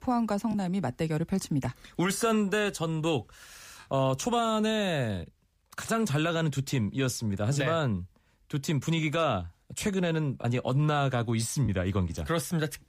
성남이 맞대결을 펼칩니다. 울산 대 전북. 어 초반에 가장 잘 나가는 두 팀이었습니다. 하지만 네. 두팀 분위기가 최근에는 많이 엇나 가고 있습니다. 이건 기자. 그렇습니다.